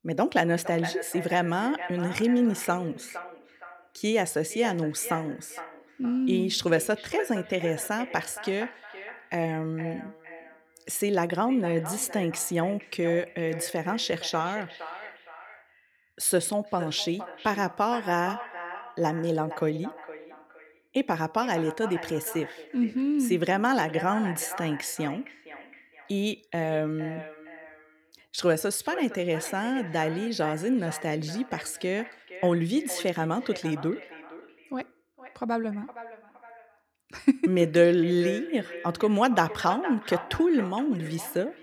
Mais donc la nostalgie, c'est vraiment une réminiscence qui est associée à nos sens. Mm. Et je trouvais ça très intéressant parce que... Euh, c'est la grande distinction que euh, différents chercheurs se sont penchés par rapport à la mélancolie et par rapport à l'état dépressif. Mm-hmm. C'est vraiment la grande distinction. Et euh, je trouvais ça super intéressant d'aller jaser une nostalgie parce qu'on le vit différemment toutes les deux. Oui, probablement. mais de lire en tout cas moi d'apprendre que tout le monde vit ça